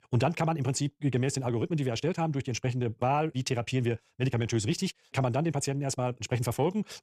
Und dann kann man im Prinzip gemäß den Algorithmen, die wir erstellt haben, durch die entsprechende Wahl, wie therapieren wir medikamentös richtig kann man dann den Patienten erstmal entsprechend verfolgen